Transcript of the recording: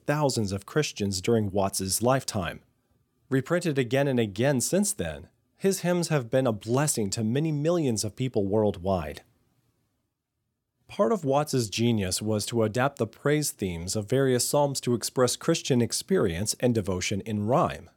thousands of Christians during Watts's lifetime. Reprinted again and again since then, his hymns have been a blessing to many millions of people worldwide. Part of Watts's genius was to adapt the praise themes of various psalms to express Christian experience and devotion in rhyme.